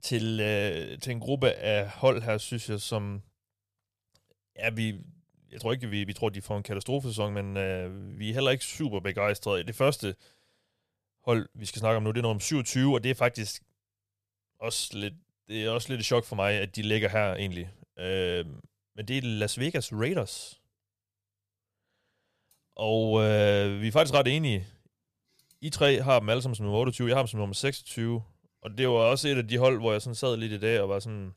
til øh, til en gruppe af hold her, synes jeg, som er ja, vi. Jeg tror ikke vi. vi tror, de får en katastrofesæson, men øh, vi er heller ikke super begejstrede. Det første hold, vi skal snakke om nu, det er noget om 27, og det er faktisk også lidt det er også et chok for mig, at de ligger her egentlig. Øh, men det er Las Vegas Raiders. Og øh, vi er faktisk ret enige. I tre har dem alle sammen som nummer 28, jeg har dem som nummer 26. Og det var også et af de hold, hvor jeg sådan sad lidt i dag og var sådan...